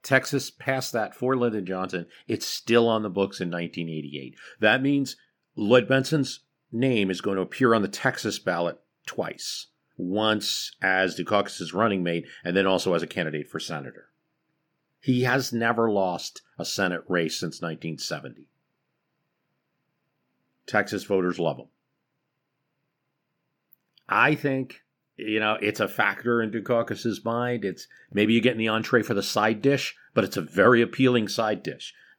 Texas passed that for Lyndon Johnson. It's still on the books in 1988. That means Lloyd Benson's name is going to appear on the Texas ballot twice once as Dukakis's running mate and then also as a candidate for senator. He has never lost a Senate race since 1970. Texas voters love him. I think, you know, it's a factor in Dukakis' mind. It's maybe you get in the entree for the side dish, but it's a very appealing side dish